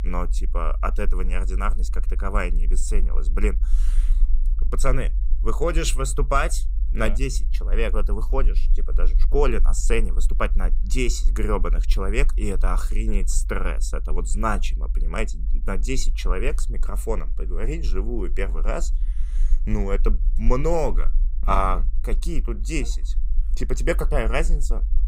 Но типа от этого неординарность как таковая не обесценилась. Блин, пацаны, выходишь выступать, на да. 10 человек, когда вот ты выходишь Типа даже в школе, на сцене Выступать на 10 гребаных человек И это охренеть стресс Это вот значимо, понимаете На 10 человек с микрофоном поговорить Живую первый раз Ну это много А А-а-а. какие тут 10 Типа тебе какая разница